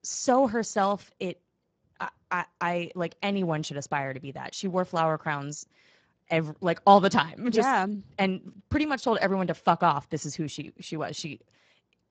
so herself. It I I, I like anyone should aspire to be that. She wore flower crowns. Every, like all the time just, yeah. and pretty much told everyone to fuck off this is who she, she was she